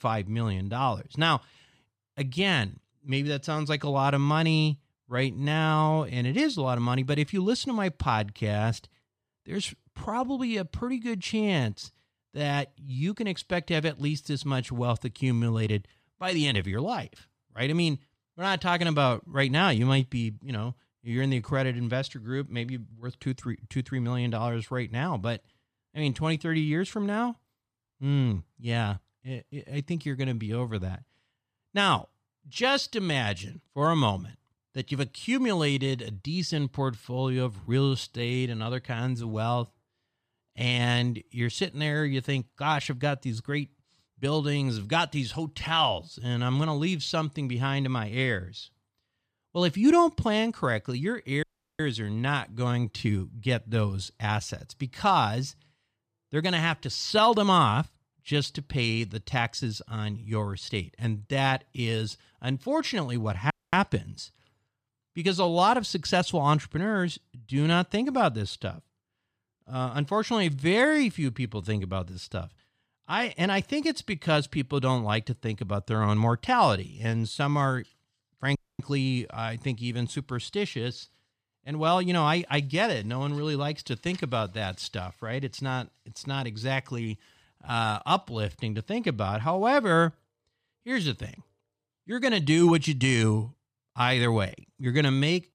million now again maybe that sounds like a lot of money right now and it is a lot of money but if you listen to my podcast there's probably a pretty good chance that you can expect to have at least as much wealth accumulated by the end of your life right i mean we're not talking about right now you might be you know you're in the accredited investor group maybe worth two three two three million dollars right now but i mean 20 30 years from now hmm yeah it, it, i think you're going to be over that now just imagine for a moment that you've accumulated a decent portfolio of real estate and other kinds of wealth and you're sitting there you think gosh i've got these great buildings i've got these hotels and i'm going to leave something behind to my heirs well if you don't plan correctly your heirs are not going to get those assets because they're going to have to sell them off just to pay the taxes on your estate. And that is unfortunately what happens because a lot of successful entrepreneurs do not think about this stuff. Uh, unfortunately, very few people think about this stuff. I, and I think it's because people don't like to think about their own mortality. And some are, frankly, I think even superstitious and well you know I, I get it no one really likes to think about that stuff right it's not it's not exactly uh, uplifting to think about however here's the thing you're gonna do what you do either way you're gonna make